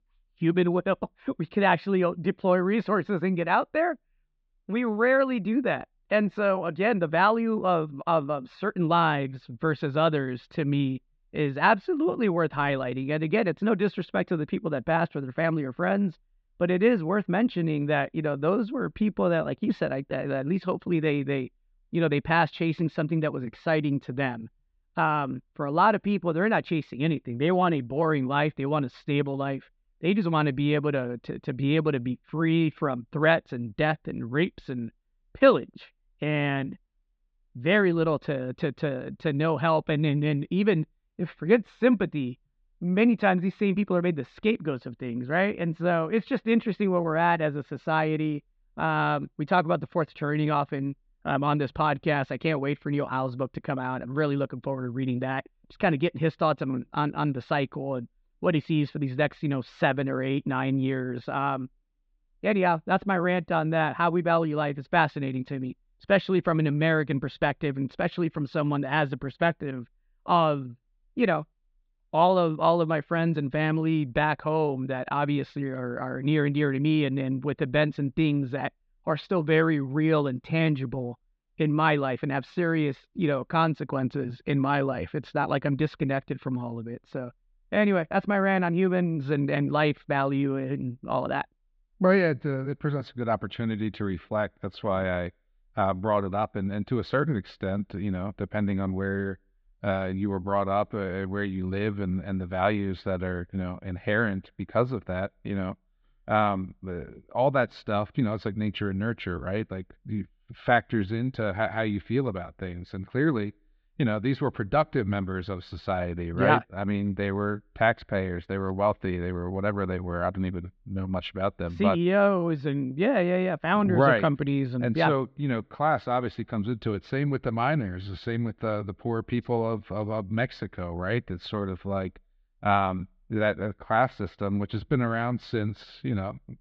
human will, we could actually deploy resources and get out there. We rarely do that. And so again, the value of, of of certain lives versus others to me is absolutely worth highlighting. And again, it's no disrespect to the people that passed or their family or friends, but it is worth mentioning that you know those were people that, like you said, I, that at least hopefully they they you know they passed chasing something that was exciting to them. Um, for a lot of people, they're not chasing anything. They want a boring life. They want a stable life. They just want to be able to to, to be able to be free from threats and death and rapes and pillage. And very little to to, to, to no help and, and and even if forget sympathy, many times these same people are made the scapegoats of things, right? And so it's just interesting where we're at as a society. Um, we talk about the fourth turning often um, on this podcast. I can't wait for Neil Howell's book to come out. I'm really looking forward to reading that. Just kind of getting his thoughts on on, on the cycle and what he sees for these next, you know, seven or eight, nine years. Um yeah, that's my rant on that. How we value life is fascinating to me. Especially from an American perspective and especially from someone that has a perspective of you know all of all of my friends and family back home that obviously are, are near and dear to me and and with events and things that are still very real and tangible in my life and have serious you know consequences in my life. it's not like I'm disconnected from all of it, so anyway, that's my rant on humans and and life value and all of that Well, yeah it, uh, it presents a good opportunity to reflect that's why i uh, brought it up and, and to a certain extent, you know, depending on where uh, you were brought up, uh, where you live and and the values that are, you know, inherent because of that, you know, um, the, all that stuff, you know, it's like nature and nurture, right? Like the factors into how, how you feel about things and clearly you know, these were productive members of society, right? Yeah. I mean, they were taxpayers, they were wealthy, they were whatever they were. I don't even know much about them. CEOs but, and, yeah, yeah, yeah, founders right. of companies. And, and yeah. so, you know, class obviously comes into it. Same with the miners, the same with the, the poor people of, of, of Mexico, right? It's sort of like um, that uh, class system, which has been around since, you know,